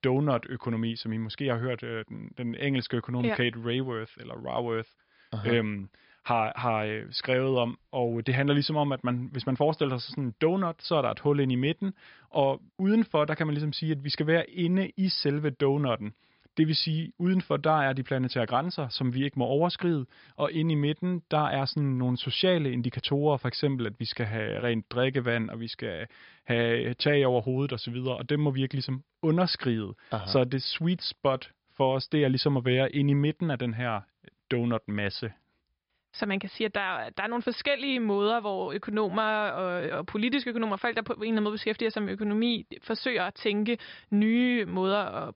økonomi, som I måske har hørt øh, den, den engelske økonomi yeah. Kate Rayworth eller Raworth har, har skrevet om, og det handler ligesom om, at man, hvis man forestiller sig sådan en donut, så er der et hul ind i midten, og udenfor, der kan man ligesom sige, at vi skal være inde i selve donutten. Det vil sige, udenfor, der er de planetære grænser, som vi ikke må overskride, og inde i midten, der er sådan nogle sociale indikatorer, for eksempel, at vi skal have rent drikkevand, og vi skal have tag over hovedet osv., og det må vi ikke ligesom underskride. Aha. Så det sweet spot for os, det er ligesom at være inde i midten af den her donutmasse. Så man kan sige, at der, der, er nogle forskellige måder, hvor økonomer og, og politiske økonomer, og folk der på en eller anden måde beskæftiger sig med økonomi, forsøger at tænke nye måder at